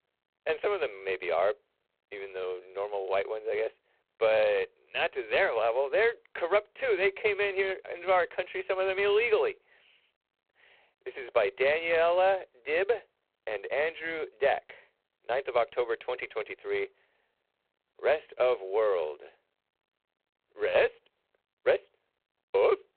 And some of them maybe are, even though normal white ones, I guess. But not to their level. They're corrupt too. They came in here into our country, some of them illegally. This is by Daniela Dib and Andrew Deck. 9th of October, 2023. Rest of World. Rest? Rest? Of